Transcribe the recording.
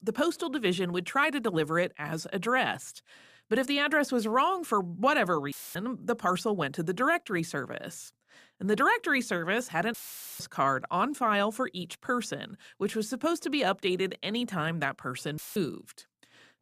the postal division would try to deliver it as addressed. But if the address was wrong for whatever reason, the parcel went to the directory service. And the directory service had an address card on file for each person, which was supposed to be updated any time that person moved.